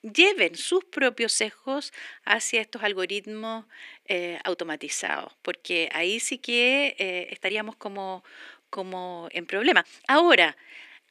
lleven sus propios sesgos hacia estos algoritmos eh, automatizados. Porque ahí sí que eh, estaríamos como, como en problema. Ahora,